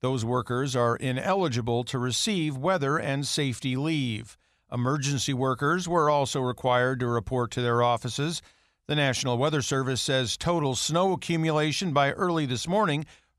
Those workers are ineligible to receive weather and safety leave. Emergency workers were also required to report to their offices. The National Weather Service says total snow accumulation by early this morning.